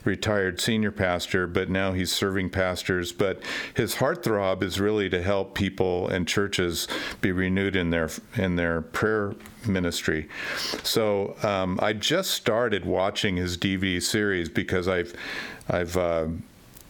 retired senior pastor but now he's serving pastors but his heart throb is really to help people and churches be renewed in their in their prayer ministry so um, i just started watching his dv series because i've i've uh,